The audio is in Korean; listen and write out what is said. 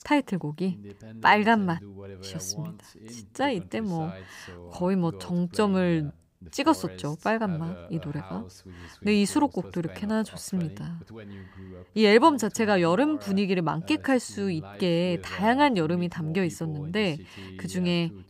타이틀곡이 빨간 맛이었습니다. 진짜 이때 뭐 거의 뭐 정점을 찍었었죠, 빨간 맛이 노래가. 근데 이 수록곡도 이렇게나 좋습니다. 이 앨범 자체가 여름 분위기를 만끽할 수 있게 다양한 여름이 담겨 있었는데 그 중에